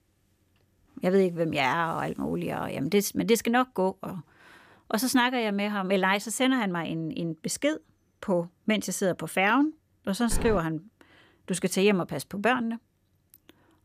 Jeg ved ikke, hvem jeg er og alt muligt, og, jamen det, men det skal nok gå. Og, og så snakker jeg med ham, eller nej, så sender han mig en, en besked, på mens jeg sidder på færgen, og så skriver han, du skal tage hjem og passe på børnene.